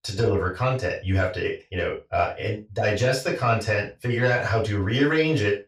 to deliver content you have to you know uh, and digest the content figure out how to rearrange it